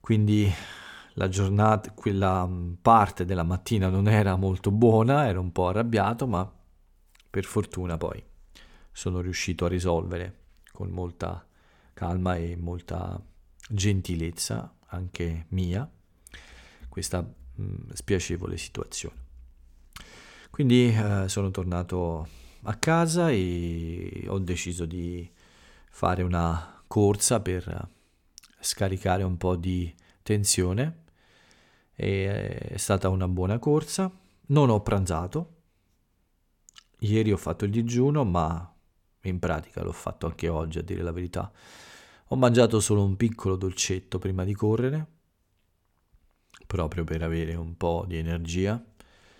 quindi la giornata, quella parte della mattina non era molto buona, ero un po' arrabbiato, ma per fortuna poi sono riuscito a risolvere con molta calma e molta gentilezza, anche mia, questa mh, spiacevole situazione. Quindi eh, sono tornato a casa e ho deciso di fare una corsa per scaricare un po' di tensione è stata una buona corsa non ho pranzato ieri ho fatto il digiuno ma in pratica l'ho fatto anche oggi a dire la verità ho mangiato solo un piccolo dolcetto prima di correre proprio per avere un po' di energia